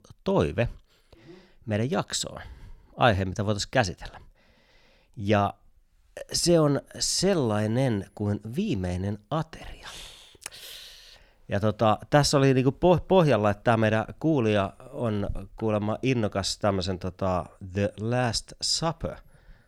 toive mm-hmm. meidän jaksoon, aihe mitä voitaisiin käsitellä. Ja se on sellainen kuin viimeinen ateria. Ja tota, tässä oli niinku pohjalla, että tämä meidän kuulija on kuulemma innokas tämmösen tota The Last Supper